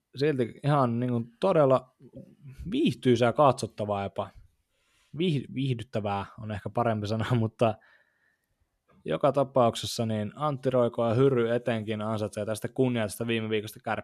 Silti ihan niin kuin todella viihtyisää katsottavaa epä, viihdyttävää on ehkä parempi sana, mutta joka tapauksessa niin Antti Roiko ja Hyry etenkin ansaitsee tästä kunniaista viime viikosta